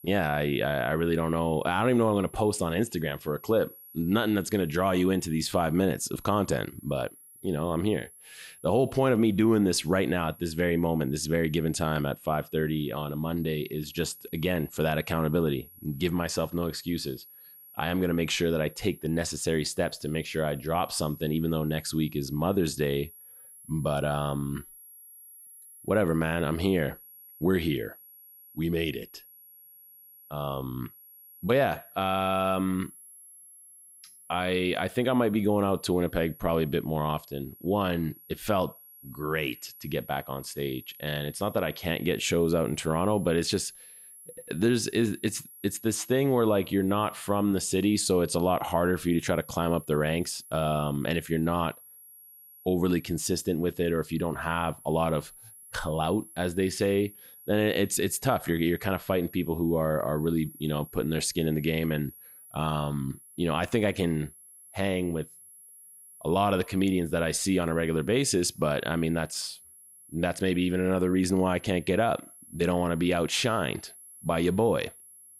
yeah i i really don't know i don't even know what i'm gonna post on instagram for a clip nothing that's gonna draw you into these five minutes of content but you know, I'm here. The whole point of me doing this right now at this very moment, this very given time at 5 30 on a Monday is just, again, for that accountability. Give myself no excuses. I am going to make sure that I take the necessary steps to make sure I drop something, even though next week is Mother's Day. But, um, whatever, man, I'm here. We're here. We made it. Um, but yeah, um, I, I think I might be going out to Winnipeg probably a bit more often. One, it felt great to get back on stage and it's not that I can't get shows out in Toronto, but it's just, there's, it's, it's, it's this thing where like you're not from the city, so it's a lot harder for you to try to climb up the ranks, um, and if you're not overly consistent with it, or if you don't have a lot of clout, as they say, then it's, it's tough, you're, you're kind of fighting people who are are really, you know, putting their skin in the game and um, you know, I think I can hang with a lot of the comedians that I see on a regular basis, but I mean that's that's maybe even another reason why I can't get up. They don't want to be outshined by your boy.